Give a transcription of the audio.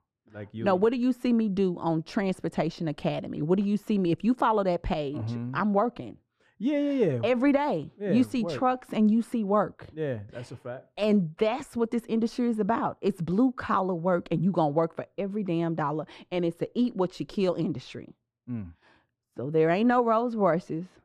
Like you No, and- what do you see me do on Transportation Academy? What do you see me? If you follow that page, mm-hmm. I'm working. Yeah, yeah, yeah. Every day, yeah, you see work. trucks and you see work. Yeah, that's a fact. And that's what this industry is about. It's blue collar work, and you gonna work for every damn dollar. And it's a eat what you kill industry. Mm. So there ain't no Rose Royces,